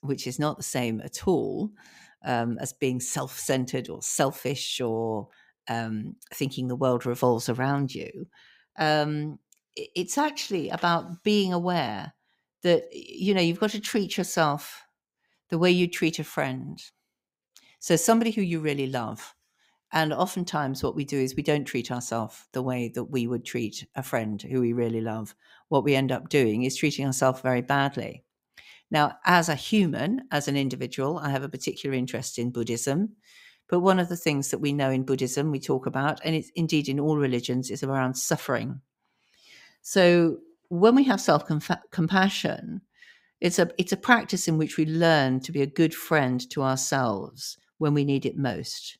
which is not the same at all um, as being self-centered or selfish or um, thinking the world revolves around you um, it 's actually about being aware that you know you 've got to treat yourself the way you treat a friend, so somebody who you really love, and oftentimes what we do is we don 't treat ourselves the way that we would treat a friend who we really love. What we end up doing is treating ourselves very badly now, as a human as an individual, I have a particular interest in Buddhism. But one of the things that we know in Buddhism, we talk about, and it's indeed in all religions, is around suffering. So when we have self compassion, it's a it's a practice in which we learn to be a good friend to ourselves when we need it most,